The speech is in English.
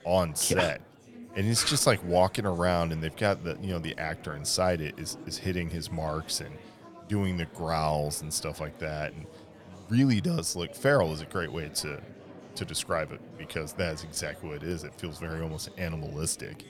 on set yeah. And it's just like walking around, and they've got the you know the actor inside it is is hitting his marks and doing the growls and stuff like that, and it really does look feral is a great way to to describe it because that's exactly what it is. It feels very almost animalistic,